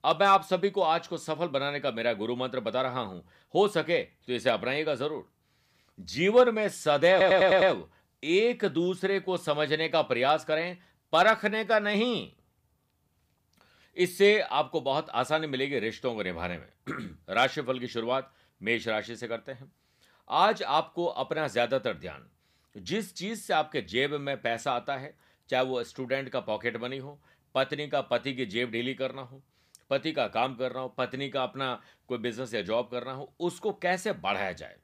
अब मैं आप सभी को आज को सफल बनाने का मेरा गुरु मंत्र बता रहा हूं हो सके तो इसे अपनाइएगा जरूर जीवन में सदैव एक दूसरे को समझने का प्रयास करें परखने का नहीं इससे आपको बहुत आसानी मिलेगी रिश्तों को निभाने में राशिफल की शुरुआत मेष राशि से करते हैं आज आपको अपना ज्यादातर ध्यान जिस चीज से आपके जेब में पैसा आता है चाहे वो स्टूडेंट का पॉकेट मनी हो पत्नी का पति की जेब डीली करना हो पति का काम कर रहा हो पत्नी का अपना कोई बिजनेस या जॉब कर रहा हो उसको कैसे बढ़ाया जाए